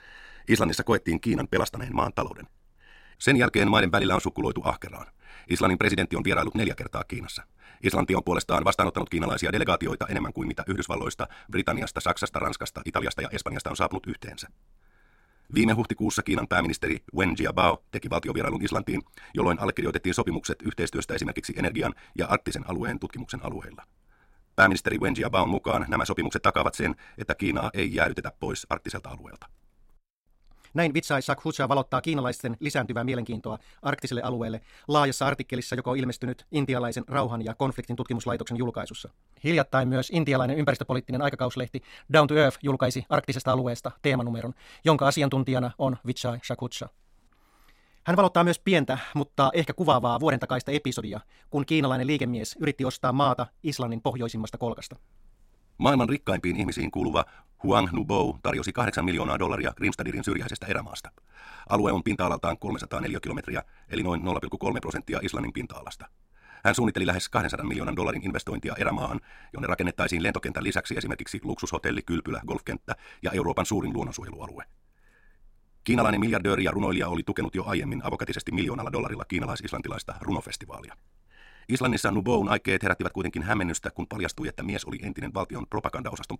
Islannissa koettiin Kiinan pelastaneen maan talouden. Sen jälkeen maiden välillä on sukkuloitu ahkeraan. Islannin presidentti on vierailut neljä kertaa Kiinassa. Islanti on puolestaan vastaanottanut kiinalaisia delegaatioita enemmän kuin mitä Yhdysvalloista, Britanniasta, Saksasta, Ranskasta, Italiasta ja Espanjasta on saapunut yhteensä. Viime huhtikuussa Kiinan pääministeri Wen Jiabao teki valtiovierailun Islantiin, jolloin allekirjoitettiin sopimukset yhteistyöstä esimerkiksi energian ja arktisen alueen tutkimuksen alueilla. Pääministeri Wenjia Baon mukaan nämä sopimukset takaavat sen, että Kiinaa ei jäädytetä pois arktiselta alueelta. Näin Vitsai Sakhutsa valottaa kiinalaisten lisääntyvää mielenkiintoa arktiselle alueelle laajassa artikkelissa, joka on ilmestynyt intialaisen rauhan ja konfliktin tutkimuslaitoksen julkaisussa. Hiljattain myös intialainen ympäristöpoliittinen aikakauslehti Down to Earth julkaisi arktisesta alueesta teemanumeron, jonka asiantuntijana on Vitsai Sakhusa. Hän valottaa myös pientä, mutta ehkä kuvaavaa vuodentakaista takaista episodia, kun kiinalainen liikemies yritti ostaa maata Islannin pohjoisimmasta kolkasta. Maailman rikkaimpiin ihmisiin kuuluva Huang Nubo tarjosi 8 miljoonaa dollaria Grimstadirin syrjäisestä erämaasta. Alue on pinta-alaltaan 304 kilometriä, eli noin 0,3 prosenttia Islannin pinta-alasta. Hän suunnitteli lähes 200 miljoonan dollarin investointia erämaahan, jonne rakennettaisiin lentokentän lisäksi esimerkiksi luksushotelli, kylpylä, golfkenttä ja Euroopan suurin luonnonsuojelualue. Kiinalainen miljardööri ja runoilija oli tukenut jo aiemmin avokatisesti miljoonalla dollarilla kiinalais-islantilaista runofestivaalia. Islannissa Nuboun aikeet herättivät kuitenkin hämmennystä, kun paljastui, että mies oli entinen valtion propagandaosaston